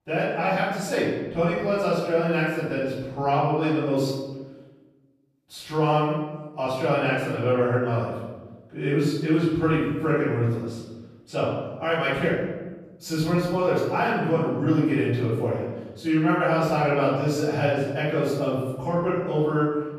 that I have to say Tony Collett's Australian accent then is probably the most strong Australian accent I've ever heard in my life it was it was pretty freaking ruthless. So, all right, Mike. Here, since we're in spoilers, I am going to really get into it for you. So, you remember how I was talking about this has echoes of corporate